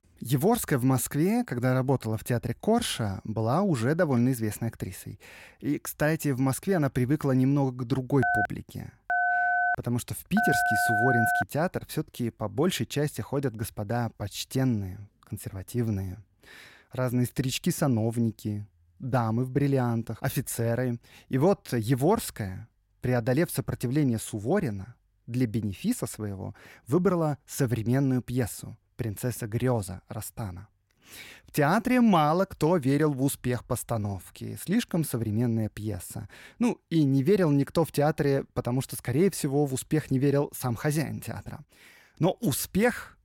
Еворская в Москве, когда работала в театре Корша, была уже довольно известной актрисой, и, кстати, в Москве она привыкла немного к другой публике. Потому что в Питерский Суворинский театр все-таки по большей части ходят господа почтенные, консервативные, разные старички-сановники, дамы в бриллиантах, офицеры. И вот Еворская, преодолев сопротивление Суворина, для бенефиса своего выбрала современную пьесу «Принцесса Греза Растана». В театре мало кто верил в успех постановки. Слишком современная пьеса. Ну, и не верил никто в театре, потому что, скорее всего, в успех не верил сам хозяин театра. Но успех